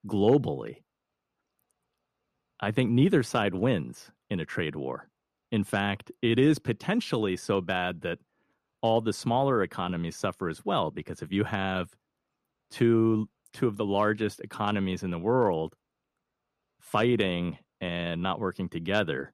globally, I think neither side wins in a trade war. In fact, it is potentially so bad that all the smaller economies suffer as well, because if you have two, two of the largest economies in the world fighting and not working together,